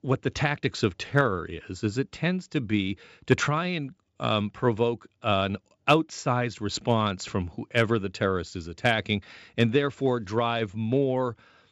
what the tactics of terror is is it tends to be to try and um, provoke an outsized response from whoever the terrorist is attacking, and therefore drive more